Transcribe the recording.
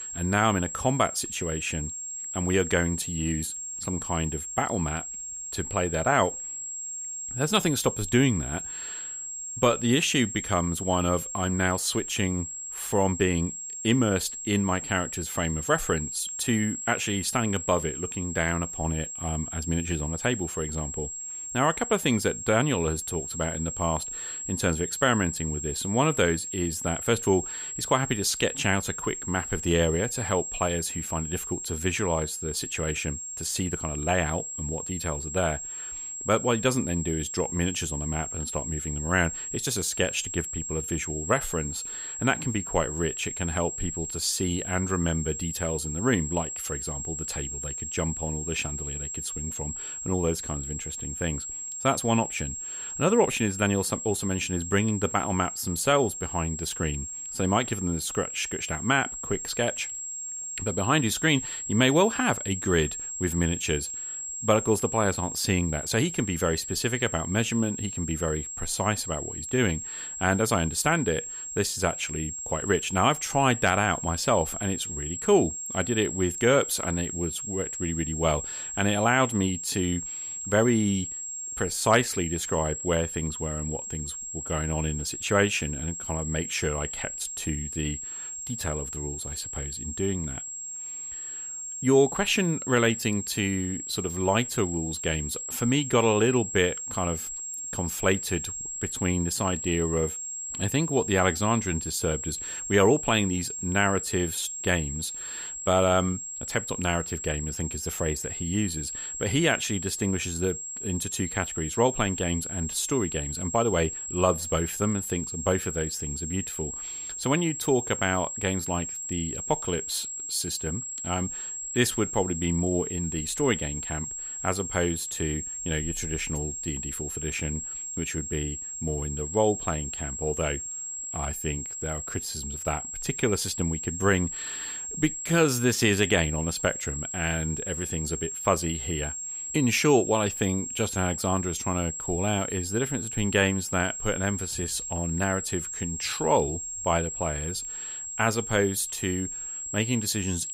and now I'm in a combat situation and we are going to use some kind of battle map to play that out, there's nothing to stop us doing that. But the issue becomes one of I'm now switching from being immersed in my character's frame of reference to actually standing above it, looking down upon it um, as miniatures on a table, for example. Now, a couple of things that Daniel has talked about in the past in terms of experimenting with this. And one of those is that, first of all, he's quite happy to sketch out a quick map of the area to help players who find it difficult to visualize the situation to see the kind of layout and what details are there. But what he doesn't then do is drop miniatures on a map and start moving them around. It's just a sketch to give people a visual reference. And that can be quite rich. It can help people to see and remember details in the room, like, for example, the table they could jump on or the chandelier they could swing from, and all those kinds of interesting things. So that's one option. Another option is, Daniel also mentioned, is bringing the battle maps themselves behind the screen. So you might give them the scratched out map, quick sketch. But behind your screen, you may well have a grid with miniatures. But of course the players aren't seeing that. So he can be very specific about measurement. He can be very precise about what he's doing. And as I understand it, this is actually quite rich. Now I've tried that out myself and it's really cool. I did it with GERPS and it was worked really, really well. And it allowed me to very precisely describe where things were and what things were going on in the situation and kind of make sure I kept to the detail of the rules, I suppose, in doing that. Your question relating to sort of lighter rules games, for me, got a little bit kind of conflated between this idea of, I think what the Alexandrian disturbed is we are all playing these narrative games, but um, a tabletop narrative game, I think is the phrase that he uses. But he actually distinguishes that into two categories, role-playing games and story games. And by the way, loves both of them and thinks both of those things are beautiful. So when you talk about games like the Apocalypse system, um, this would probably be more in the story game camp as opposed to you know your traditional D&D fourth edition which would be more in the role-playing camp although I think there are criticisms of that particular system we could bring because this is again on the spectrum and everything's a bit fuzzy here. In short what I think Justin Alexander is trying to call out is the difference between games that put an emphasis on narrative control by the players as opposed to making decisions